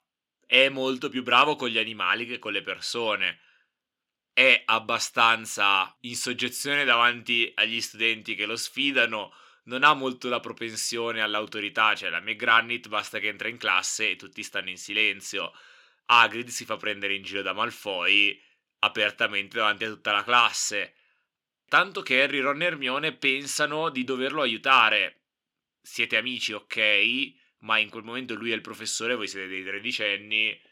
è molto più bravo con gli animali che con le persone, è abbastanza in soggezione davanti agli studenti che lo sfidano, non ha molto la propensione all'autorità, cioè la McGranit basta che entra in classe e tutti stanno in silenzio, Hagrid si fa prendere in giro da Malfoy apertamente davanti a tutta la classe. Tanto che Harry, Ron e Hermione pensano di doverlo aiutare. Siete amici, ok, ma in quel momento lui è il professore voi siete dei tredicenni.